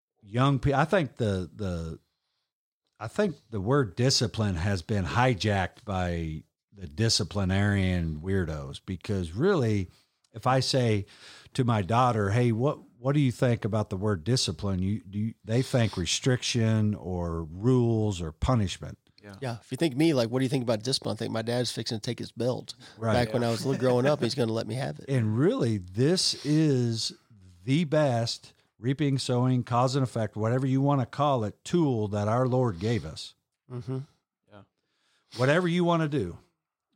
young people i think the the i think the word discipline has been hijacked by the disciplinarian weirdos, because really, if I say to my daughter, hey, what what do you think about the word discipline? You, do you, they think restriction or rules or punishment. Yeah. yeah. If you think me, like, what do you think about discipline? I think my dad's fixing to take his belt right. back yeah. when I was growing up, he's gonna let me have it. And really, this is the best reaping, sowing, cause and effect, whatever you want to call it, tool that our Lord gave us. Mm-hmm. Yeah. Whatever you want to do.